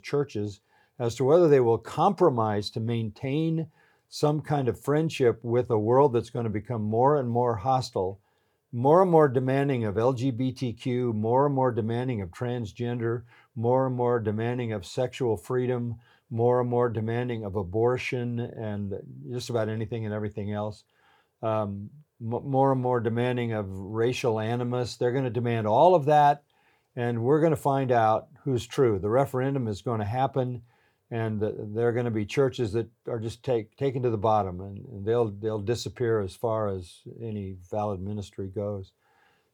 churches as to whether they will compromise to maintain some kind of friendship with a world that's going to become more and more hostile more and more demanding of LGBTQ, more and more demanding of transgender, more and more demanding of sexual freedom, more and more demanding of abortion and just about anything and everything else, um, more and more demanding of racial animus. They're going to demand all of that, and we're going to find out who's true. The referendum is going to happen. And they are going to be churches that are just taken take to the bottom, and they'll they'll disappear as far as any valid ministry goes.